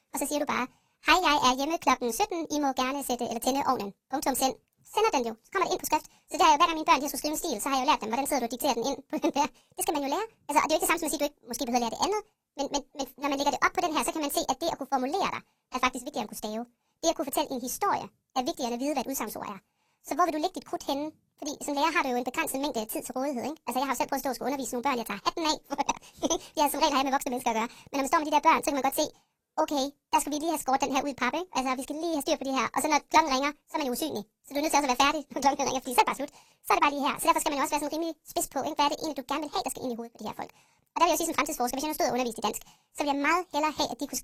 og så siger du bare, hej, jeg er hjemme klokken 17, I må gerne sætte eller tænde ovnen. Punktum send. Sender den jo, så kommer det ind på skrift. Så det har jeg jo, hver gang mine børn de har skulle skrive en stil, så har jeg jo lært dem, hvordan sidder du og dikterer den ind på den der. Det skal man jo lære. Altså, og det er jo ikke det samme som at sige, at du ikke måske behøver at lære det andet. Men, men, men, når man lægger det op på den her, så kan man se, at det at kunne formulere dig, er faktisk vigtigere end at kunne stave. Det at kunne fortælle en historie, er vigtigere end at vide, hvad et udsagnsord er. Så hvor vil du lægge dit krudt henne, fordi som lærer har du jo en begrænset mængde tid til rådighed. Ikke? Altså jeg har jo selv prøvet at stå og skulle undervise nogle børn, jeg tager hatten af. For jeg, fordi altså, som regel har jeg med voksne mennesker at gøre. Men når man står med de der børn, så kan man godt se, okay, der skal vi lige have skåret den her ud i pap, Altså vi skal lige have styr på de her. Og så når klokken ringer, så er man jo usynlig. Så du er nødt til også at være færdig, når klokken ringer, fordi så er det bare slut. Så er det bare lige her. Så derfor skal man jo også være sådan rimelig spids på, ikke? hvad er det egentlig, du gerne vil have, der skal ind i hovedet på de her folk. Og der vil jeg jo sige som fremtidsforsker, hvis jeg nu stod og underviste i dansk, så ville jeg meget hellere have, at de kunne